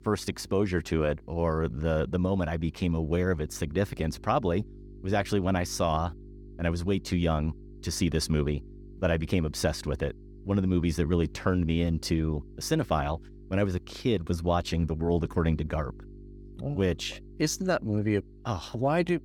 first exposure to it or the the moment i became aware of its significance probably was actually when i saw and i was way too young to see this movie but i became obsessed with it one of the movies that really turned me into a cinephile when i was a kid was watching the world according to garp which isn't that movie a Oh, why do